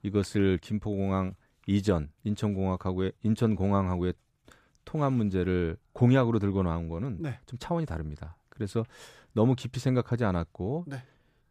이것을 김포공항 이전 인천공항하고의 인천공항하고의 통합 문제를 공약으로 들고 나온 거는 네. 좀 차원이 다릅니다 그래서 너무 깊이 생각하지 않았고 네.